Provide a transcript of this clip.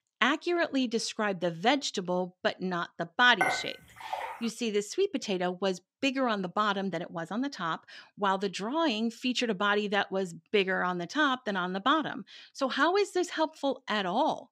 accurately described the vegetable, but not the body shape. You see, the sweet potato was bigger on the bottom than it was on the top, while the drawing featured a body that was bigger on the top than on the bottom. So, how is this helpful at all?